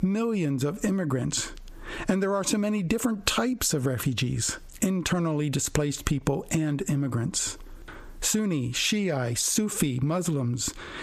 millions of immigrants, and there are so many different types of refugees, internally displaced people, and immigrants: Sunni, Shi'i, Sufi Muslims,